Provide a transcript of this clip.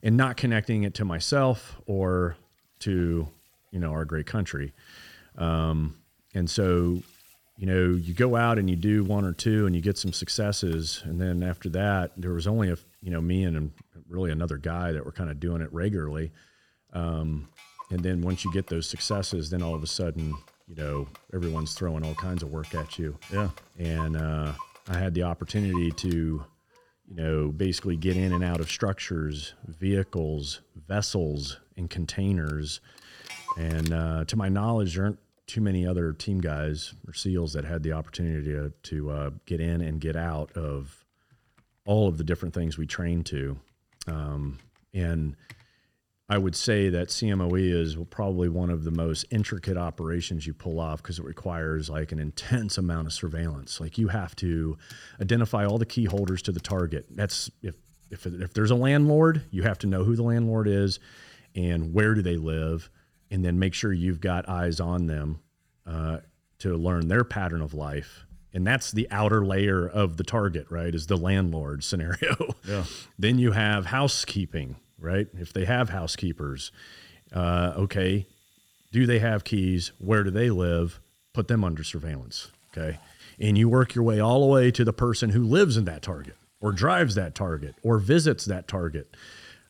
and not connecting it to myself or to you know our great country um, and so you know you go out and you do one or two and you get some successes and then after that there was only a you know me and really another guy that were kind of doing it regularly um, and then once you get those successes then all of a sudden you know everyone's throwing all kinds of work at you yeah and uh, i had the opportunity to you know basically get in and out of structures vehicles vessels and containers and uh, to my knowledge, there aren't too many other team guys or SEALs that had the opportunity to, to uh, get in and get out of all of the different things we train to. Um, and I would say that CMOE is probably one of the most intricate operations you pull off because it requires like an intense amount of surveillance. Like you have to identify all the key holders to the target. That's if, if, if there's a landlord, you have to know who the landlord is and where do they live. And then make sure you've got eyes on them uh, to learn their pattern of life. And that's the outer layer of the target, right? Is the landlord scenario. Yeah. then you have housekeeping, right? If they have housekeepers, uh, okay, do they have keys? Where do they live? Put them under surveillance, okay? And you work your way all the way to the person who lives in that target or drives that target or visits that target.